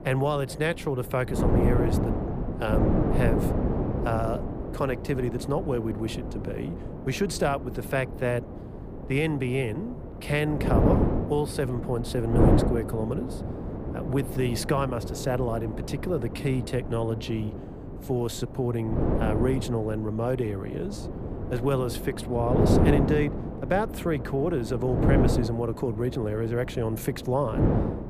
and while it's natural to focus on the areas that um, have uh, connectivity that's not where we'd wish it to be. We should start with the fact that the NBN can cover all 7.7 million square kilometres uh, with the SkyMaster satellite, in particular, the key technology for supporting uh, regional and remote areas, as well as fixed wireless. And indeed, about three quarters of all premises in what are called regional areas are actually on fixed line,